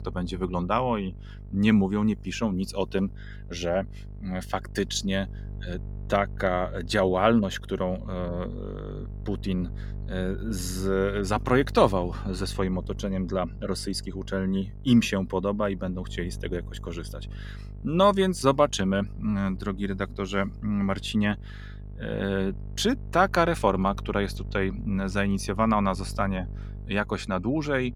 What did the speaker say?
to będzie wyglądało i nie mówią, nie piszą nic o tym, że faktycznie. Taka działalność, którą Putin z, zaprojektował ze swoim otoczeniem dla rosyjskich uczelni, im się podoba i będą chcieli z tego jakoś korzystać. No więc zobaczymy, drogi redaktorze Marcinie, czy taka reforma, która jest tutaj zainicjowana, ona zostanie jakoś na dłużej,